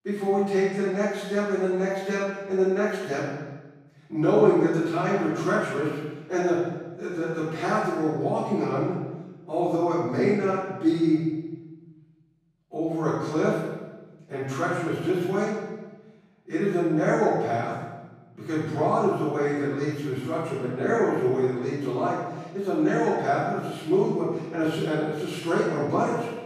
before we take the next step and the next step and the next step, knowing that the times are treacherous and the the, the path that we're walking on, although it may not be, over a cliff and treacherous this way, it is a narrow path because broad is the way that leads to destruction, but narrow is the way that leads to life. It's a narrow path, but it's a smooth one and it's, and it's a straight one, but it's